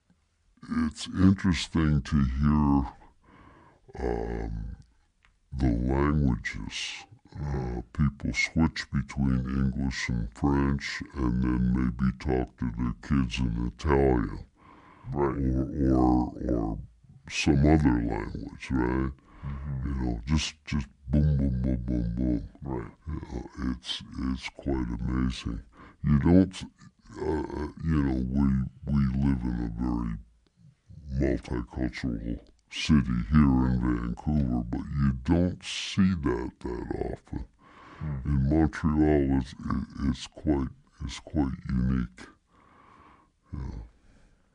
it's interesting to hear um, the languages mm. uh, people switch between English and French and then maybe talk to their kids in Italian right or or or some other language right mm-hmm. you know just just boom boom boom boom boom right you know, it's it's quite amazing you don't uh, you know we we live in a very Multicultural city here in Vancouver, but you don't see that that often. Mm. In Montreal, it's, it, it's quite it's quite unique.